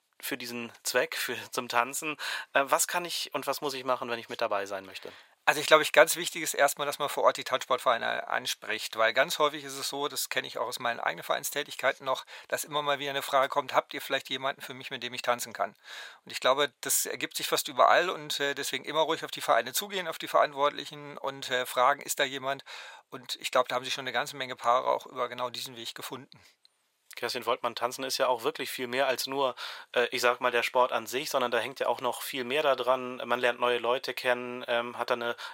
für diesen Zweck, für zum Tanzen, was kann ich und was muss ich machen, wenn ich mit dabei sein möchte? Also ich glaube, ich, ganz wichtig ist erstmal, dass man vor Ort die Tanzsportvereine anspricht, weil ganz häufig ist es so, das kenne ich auch aus meinen eigenen Vereinstätigkeiten noch, dass immer mal wieder eine Frage kommt, habt ihr vielleicht jemanden für mich, mit dem ich tanzen kann? Und ich glaube, das ergibt sich fast überall und deswegen immer ruhig auf die Vereine zugehen, auf die Verantwortlichen und fragen, ist da jemand? Und ich glaube, da haben sich schon eine ganze Menge Paare auch über genau diesen Weg gefunden. Kerstin man tanzen ist ja auch wirklich viel mehr als nur, äh, ich sag mal, der Sport an sich, sondern da hängt ja auch noch viel mehr daran, man lernt neue Leute kennen, ähm, hat dann